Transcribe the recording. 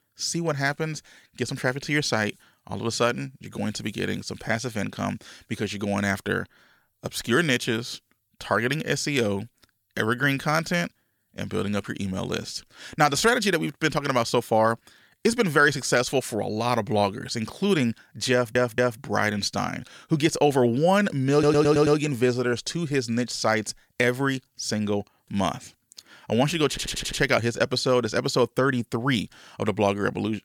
see what happens get some traffic to your site all of a sudden you're going to be getting some passive income because you're going after Obscure niches, targeting SEO, evergreen content, and building up your email list. Now, the strategy that we've been talking about so far has been very successful for a lot of bloggers, including Jeff Bridenstine, who gets over 1 million visitors to his niche sites every single month. I want you to go check out his episode. It's episode thirty-three of the Blogger